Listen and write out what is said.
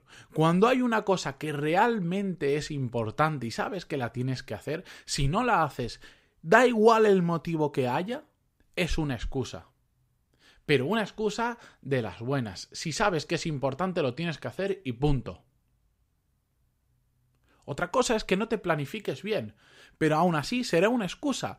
cuando hay una cosa que realmente es importante y sabes que la tienes que hacer, si no la haces, da igual el motivo que haya, es una excusa pero una excusa de las buenas. Si sabes que es importante, lo tienes que hacer y punto. Otra cosa es que no te planifiques bien, pero aún así será una excusa.